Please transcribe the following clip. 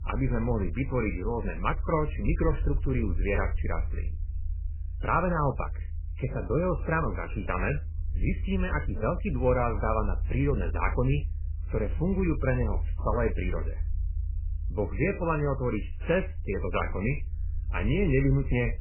aby sme mohli vytvoriť rôzne makro- či mikroštruktúry u zvierat či rastlín. Práve naopak, keď sa do jeho stránok začítame, zistíme, aký veľký dôraz dáva na prírodné zákony, ktoré fungujú pre neho v celej prírode. Boh vie pola neotvoriť cez tieto zákony a nie nevyhnutne